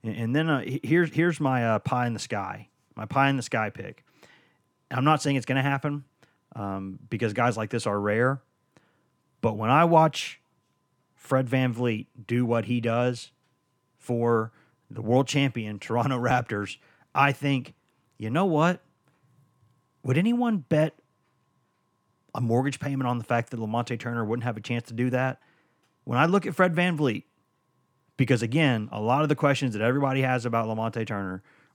And, and then uh, here's, here's my uh, pie in the sky, my pie in the sky pick. I'm not saying it's going to happen um, because guys like this are rare. But when I watch Fred Van Vliet do what he does for the world champion, Toronto Raptors, I think, you know what? Would anyone bet a mortgage payment on the fact that Lamonte Turner wouldn't have a chance to do that? When I look at Fred Van Vliet, because again, a lot of the questions that everybody has about Lamonte Turner